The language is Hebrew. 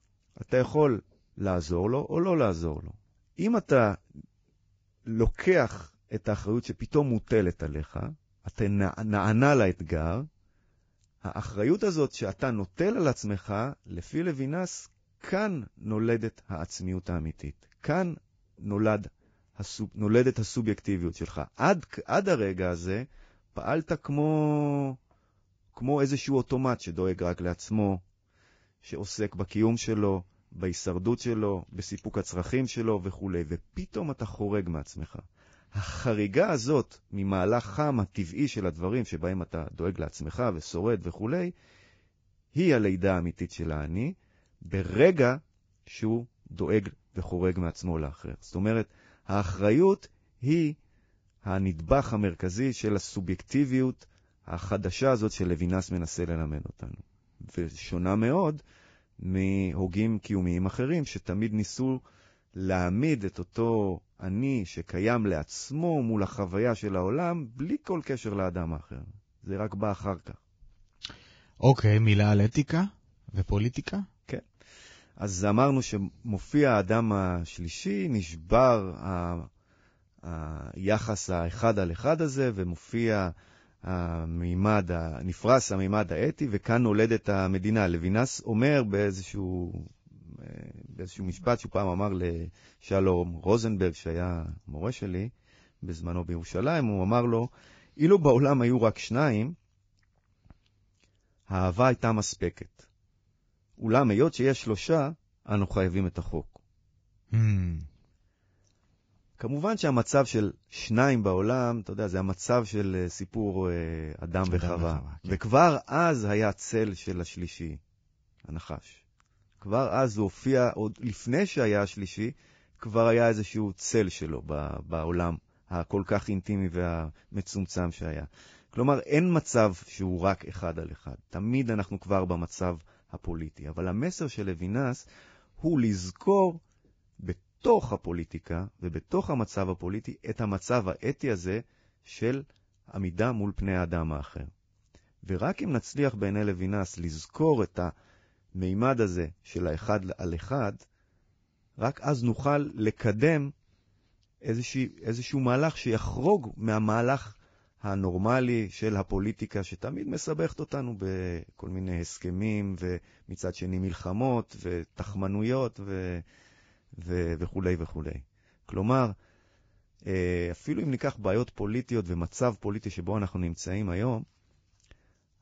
אתה יכול לעזור לו או לא לעזור לו. אם אתה לוקח את האחריות שפתאום מוטלת עליך, אתה נענה לאתגר, האחריות הזאת שאתה נוטל על עצמך, לפי לוינס, כאן נולדת העצמיות האמיתית, כאן נולד הסוב... נולדת הסובייקטיביות שלך. עד, עד הרגע הזה פעלת כמו... כמו איזשהו אוטומט שדואג רק לעצמו, שעוסק בקיום שלו, בהישרדות שלו, בסיפוק הצרכים שלו וכולי, ופתאום אתה חורג מעצמך. החריגה הזאת ממהלך חם הטבעי של הדברים שבהם אתה דואג לעצמך ושורד וכולי, היא הלידה האמיתית של האני. ברגע שהוא דואג וחורג מעצמו לאחר. זאת אומרת, האחריות היא הנדבך המרכזי של הסובייקטיביות החדשה הזאת שלוינס של מנסה ללמד אותנו. ושונה מאוד מהוגים קיומיים אחרים, שתמיד ניסו להעמיד את אותו אני שקיים לעצמו מול החוויה של העולם, בלי כל קשר לאדם האחר. זה רק בא אחר כך. אוקיי, okay, מילה על אתיקה ופוליטיקה? אז אמרנו שמופיע האדם השלישי, נשבר היחס האחד על אחד הזה, ומופיע המימד, נפרס המימד האתי, וכאן נולדת המדינה. לוינס אומר באיזשהו, באיזשהו משפט, שהוא פעם אמר לשלום רוזנברג, שהיה מורה שלי בזמנו בירושלים, הוא אמר לו, אילו בעולם היו רק שניים, האהבה הייתה מספקת. אולם היות שיש שלושה, אנו חייבים את החוק. Hmm. כמובן שהמצב של שניים בעולם, אתה יודע, זה המצב של סיפור אדם, אדם וחווה. וכבר. כן. וכבר אז היה צל של השלישי, הנחש. כבר אז הוא הופיע, עוד לפני שהיה השלישי, כבר היה איזשהו צל שלו בעולם הכל כך אינטימי והמצומצם שהיה. כלומר, אין מצב שהוא רק אחד על אחד. תמיד אנחנו כבר במצב... הפוליטי. אבל המסר של לוינס הוא לזכור בתוך הפוליטיקה ובתוך המצב הפוליטי את המצב האתי הזה של עמידה מול פני האדם האחר. ורק אם נצליח בעיני לוינס לזכור את המימד הזה של האחד על אחד, רק אז נוכל לקדם איזשהו, איזשהו מהלך שיחרוג מהמהלך הנורמלי של הפוליטיקה, שתמיד מסבכת אותנו בכל מיני הסכמים, ומצד שני מלחמות, ותחמנויות, ו... ו... וכולי וכולי. כלומר, אפילו אם ניקח בעיות פוליטיות ומצב פוליטי שבו אנחנו נמצאים היום,